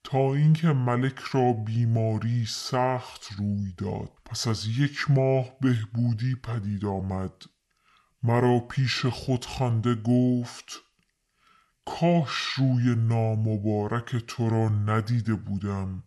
تا اینکه ملک را بیماری سخت روی داد پس از یک ماه بهبودی پدید آمد مرا پیش خود خوانده گفت کاش روی نامبارک تو را ندیده بودم